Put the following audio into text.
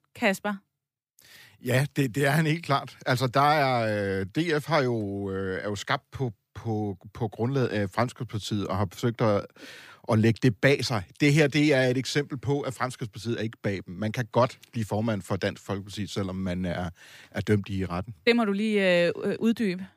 Kasper. Ja, det, det er han helt klart. Altså, der er, øh, DF har jo, øh, er jo skabt på, på, på af Fremskrittspartiet og har forsøgt at, og lægge det bag sig. Det her det er et eksempel på, at franske er ikke bag dem. Man kan godt blive formand for Dansk Folkeparti, selvom man er, er dømt i retten. Det må du lige uh, uddybe.